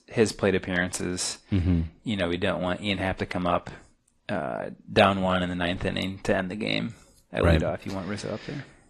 his plate appearances. Mm-hmm. You know, we don't want Ian to have to come up uh, down one in the ninth inning to end the game. At right if you want Rizzo up there.